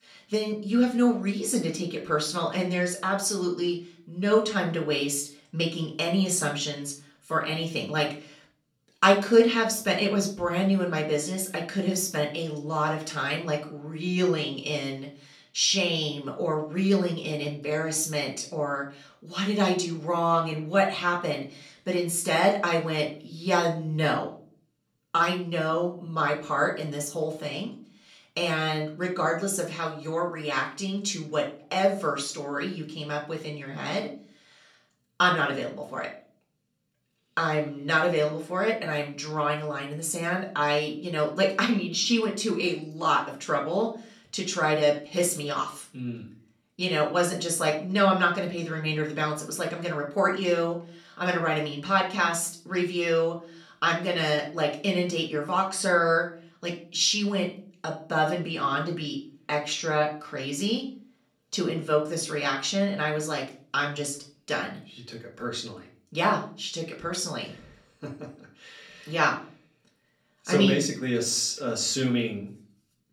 then you have no reason to take it personal and there's absolutely no time to waste making any assumptions for anything like I could have spent, it was brand new in my business. I could have spent a lot of time like reeling in shame or reeling in embarrassment or what did I do wrong and what happened? But instead, I went, yeah, no, I know my part in this whole thing. And regardless of how you're reacting to whatever story you came up with in your head, I'm not available for it. I'm not available for it and I'm drawing a line in the sand. I, you know, like, I mean, she went to a lot of trouble to try to piss me off. Mm. You know, it wasn't just like, no, I'm not going to pay the remainder of the balance. It was like, I'm going to report you. I'm going to write a mean podcast review. I'm going to like inundate your voxer. Like, she went above and beyond to be extra crazy to invoke this reaction. And I was like, I'm just done. She took it personally yeah she took it personally yeah so I mean, basically as, assuming